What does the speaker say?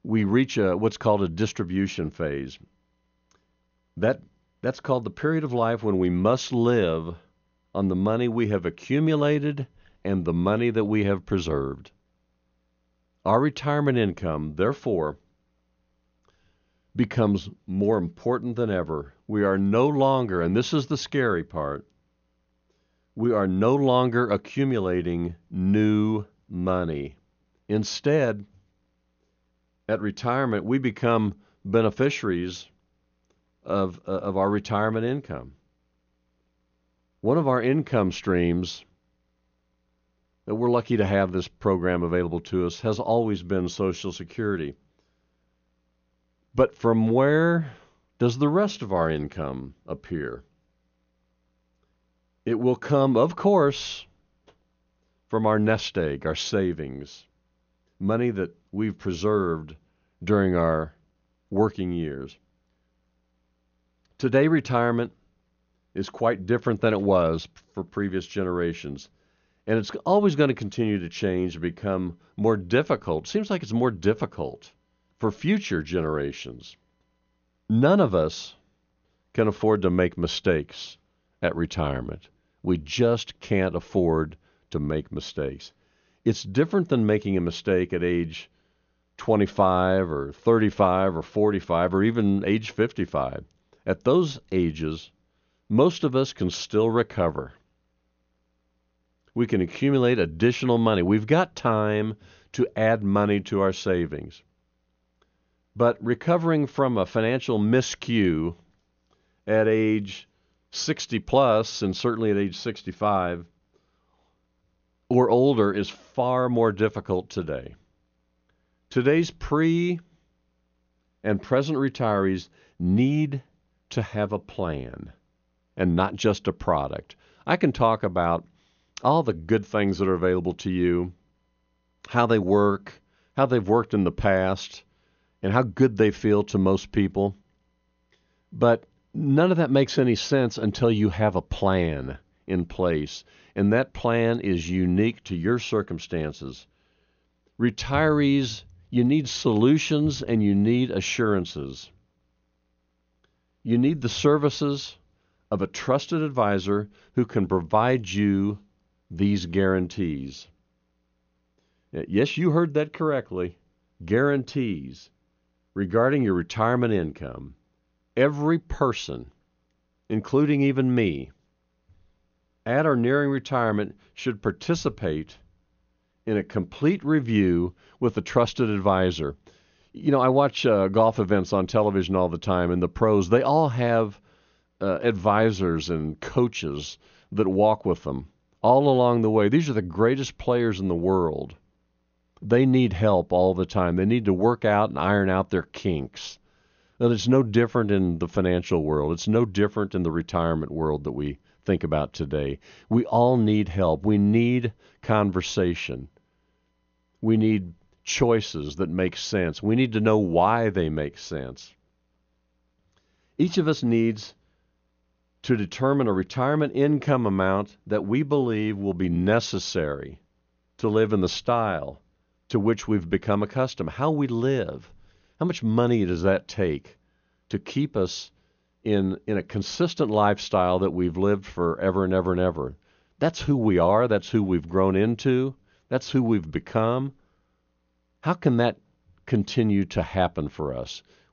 we reach a what's called a distribution phase. That, that's called the period of life when we must live on the money we have accumulated and the money that we have preserved. Our retirement income, therefore, becomes more important than ever. We are no longer, and this is the scary part. We are no longer accumulating new money. Instead, at retirement, we become beneficiaries of uh, of our retirement income. One of our income streams that we're lucky to have this program available to us has always been Social Security. But from where does the rest of our income appear? It will come, of course, from our nest egg, our savings, money that we've preserved during our working years. Today retirement is quite different than it was for previous generations, and it's always going to continue to change and become more difficult. It seems like it's more difficult for future generations. None of us can afford to make mistakes at retirement. We just can't afford to make mistakes. It's different than making a mistake at age 25 or 35 or 45 or even age 55. At those ages, most of us can still recover. We can accumulate additional money. We've got time to add money to our savings. But recovering from a financial miscue at age 60 plus, and certainly at age 65 or older, is far more difficult today. Today's pre and present retirees need to have a plan and not just a product. I can talk about all the good things that are available to you, how they work, how they've worked in the past, and how good they feel to most people, but None of that makes any sense until you have a plan in place, and that plan is unique to your circumstances. Retirees, you need solutions and you need assurances. You need the services of a trusted advisor who can provide you these guarantees. Yes, you heard that correctly guarantees regarding your retirement income. Every person, including even me, at or nearing retirement, should participate in a complete review with a trusted advisor. You know, I watch uh, golf events on television all the time, and the pros, they all have uh, advisors and coaches that walk with them all along the way. These are the greatest players in the world. They need help all the time, they need to work out and iron out their kinks. That it's no different in the financial world. It's no different in the retirement world that we think about today. We all need help. We need conversation. We need choices that make sense. We need to know why they make sense. Each of us needs to determine a retirement income amount that we believe will be necessary to live in the style to which we've become accustomed, how we live how much money does that take to keep us in, in a consistent lifestyle that we've lived for ever and ever and ever? that's who we are. that's who we've grown into. that's who we've become. how can that continue to happen for us?